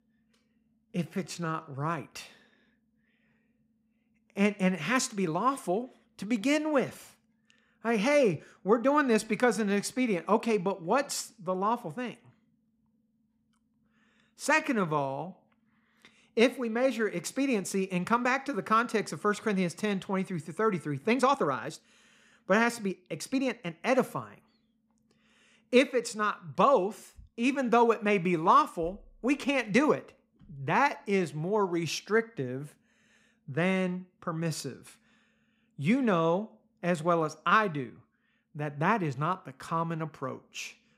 if it's not right. And, and it has to be lawful to begin with. Hey, hey we're doing this because of an expedient. Okay, but what's the lawful thing? Second of all, if we measure expediency and come back to the context of 1 Corinthians 10, 23-33, things authorized, but it has to be expedient and edifying. If it's not both... Even though it may be lawful, we can't do it. That is more restrictive than permissive. You know, as well as I do, that that is not the common approach